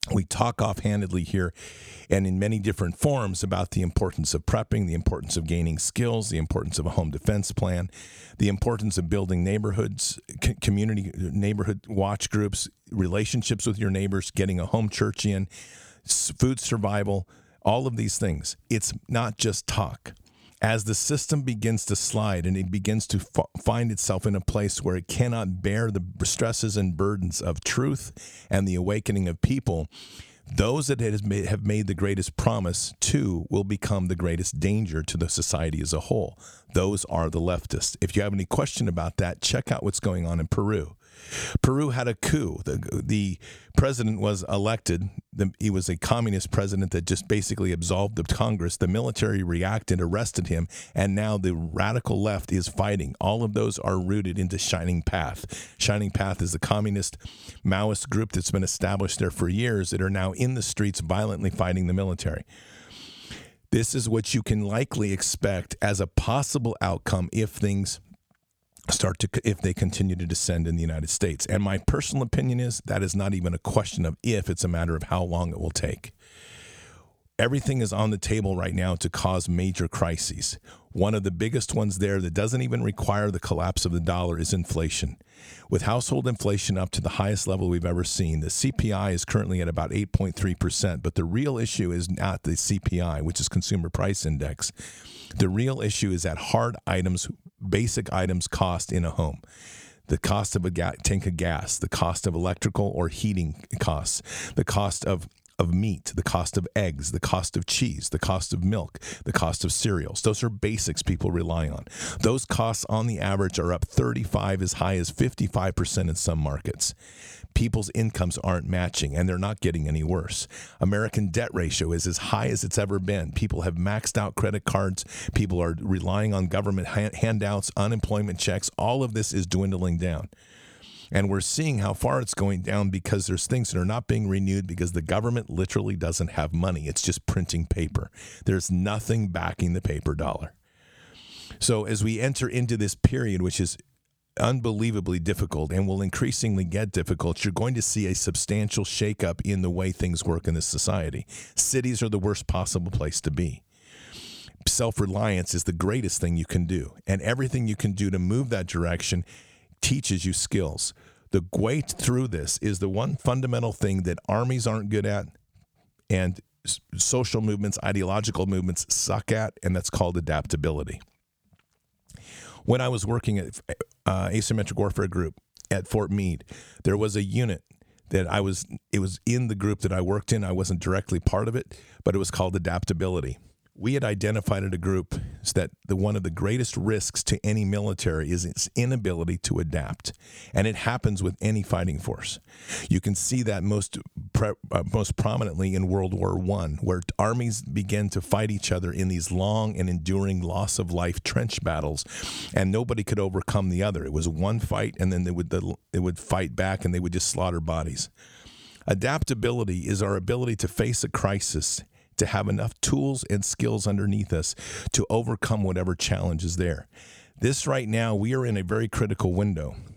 we talk offhandedly here and in many different forms about the importance of prepping the importance of gaining skills the importance of a home defense plan the importance of building neighborhoods community neighborhood watch groups relationships with your neighbors getting a home church in food survival all of these things it's not just talk as the system begins to slide and it begins to find itself in a place where it cannot bear the stresses and burdens of truth and the awakening of people those that have made the greatest promise to will become the greatest danger to the society as a whole those are the leftists if you have any question about that check out what's going on in peru peru had a coup the, the president was elected he was a communist president that just basically absolved the congress the military reacted arrested him and now the radical left is fighting all of those are rooted into shining path shining path is a communist maoist group that's been established there for years that are now in the streets violently fighting the military this is what you can likely expect as a possible outcome if things start to if they continue to descend in the united states and my personal opinion is that is not even a question of if it's a matter of how long it will take everything is on the table right now to cause major crises one of the biggest ones there that doesn't even require the collapse of the dollar is inflation with household inflation up to the highest level we've ever seen the cpi is currently at about 8.3% but the real issue is not the cpi which is consumer price index the real issue is that hard items basic items cost in a home the cost of a ga- tank of gas the cost of electrical or heating costs the cost of, of meat the cost of eggs the cost of cheese the cost of milk the cost of cereals those are basics people rely on those costs on the average are up 35 as high as 55% in some markets people's incomes aren't matching and they're not getting any worse American debt ratio is as high as it's ever been. People have maxed out credit cards. People are relying on government handouts, unemployment checks. All of this is dwindling down. And we're seeing how far it's going down because there's things that are not being renewed because the government literally doesn't have money. It's just printing paper. There's nothing backing the paper dollar. So as we enter into this period, which is Unbelievably difficult and will increasingly get difficult. You're going to see a substantial shakeup in the way things work in this society. Cities are the worst possible place to be. Self reliance is the greatest thing you can do. And everything you can do to move that direction teaches you skills. The great through this is the one fundamental thing that armies aren't good at and social movements, ideological movements suck at, and that's called adaptability. When I was working at uh, asymmetric warfare group at fort meade there was a unit that i was it was in the group that i worked in i wasn't directly part of it but it was called adaptability we had identified in a group that the one of the greatest risks to any military is its inability to adapt and it happens with any fighting force you can see that most most prominently in world war one where armies began to fight each other in these long and enduring loss of life trench battles and nobody could overcome the other. It was one fight and then they would, they would fight back and they would just slaughter bodies. Adaptability is our ability to face a crisis, to have enough tools and skills underneath us to overcome whatever challenge is there. This right now, we are in a very critical window